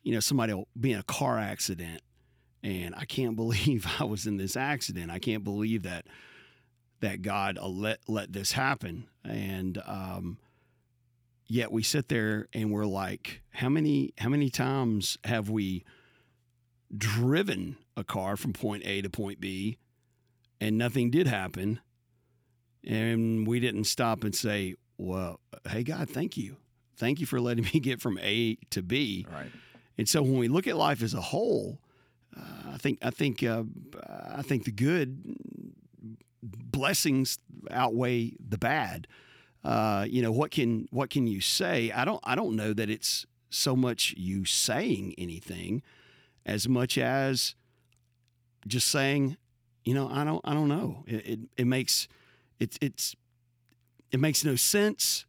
You know, somebody will be in a car accident, and I can't believe I was in this accident. I can't believe that that God let let this happen. And um, yet we sit there and we're like, how many, how many times have we driven a car from point A to point B, and nothing did happen? And we didn't stop and say, well, hey, God, thank you. Thank you for letting me get from A to B. All right. And so when we look at life as a whole, uh, I think I think uh, I think the good blessings outweigh the bad. Uh, you know what can what can you say? I don't I don't know that it's so much you saying anything, as much as just saying. You know I don't I don't know. It it, it makes it, it's it makes no sense.